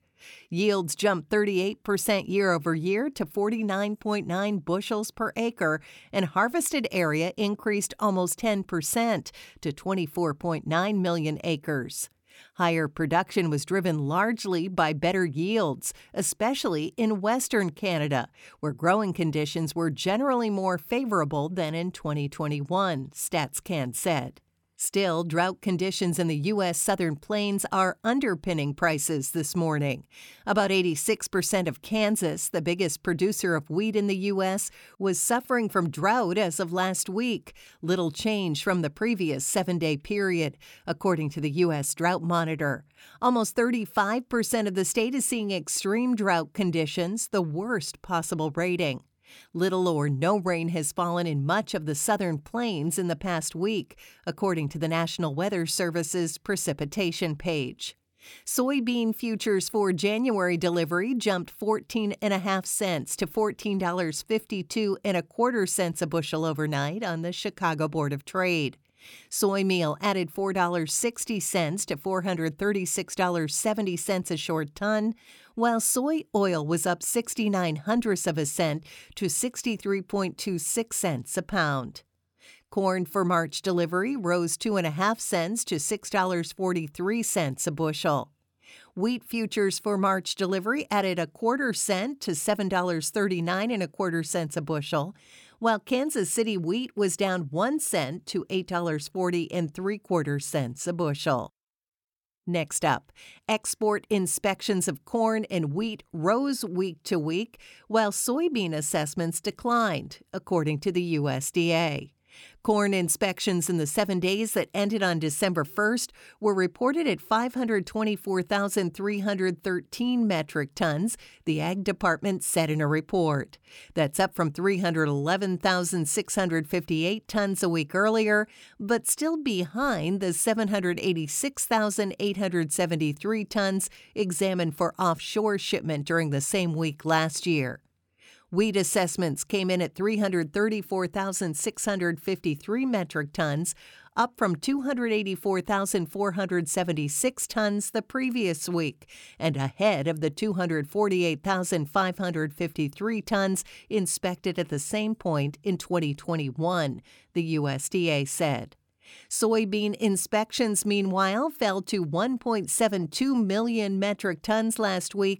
Yields jumped 38% year over year to 49.9 bushels per acre, and harvested area increased almost 10% to 24.9 million acres. Higher production was driven largely by better yields, especially in Western Canada, where growing conditions were generally more favorable than in 2021, StatsCan said. Still, drought conditions in the U.S. southern plains are underpinning prices this morning. About 86 percent of Kansas, the biggest producer of wheat in the U.S., was suffering from drought as of last week. Little change from the previous seven day period, according to the U.S. Drought Monitor. Almost 35 percent of the state is seeing extreme drought conditions, the worst possible rating. Little or no rain has fallen in much of the southern plains in the past week, according to the National Weather Service's precipitation page. Soybean futures for January delivery jumped fourteen and a half cents to fourteen dollars fifty two and a quarter cents a bushel overnight on the Chicago Board of Trade. Soymeal added $4.60 to $436.70 a short ton, while soy oil was up sixty-nine hundredths of a cent to sixty-three point two six cents a pound. Corn for March delivery rose two and a half cents to six dollars forty-three cents a bushel. Wheat futures for March delivery added a quarter cent to seven dollars thirty nine and a quarter cents a bushel, while Kansas City wheat was down one cent to eight dollars forty and three quarter cents a bushel. Next up, export inspections of corn and wheat rose week to week, while soybean assessments declined, according to the USDA. Corn inspections in the seven days that ended on December 1st were reported at 524,313 metric tons, the Ag Department said in a report. That's up from 311,658 tons a week earlier, but still behind the 786,873 tons examined for offshore shipment during the same week last year. Wheat assessments came in at 334,653 metric tons, up from 284,476 tons the previous week, and ahead of the 248,553 tons inspected at the same point in 2021, the USDA said. Soybean inspections, meanwhile, fell to 1.72 million metric tons last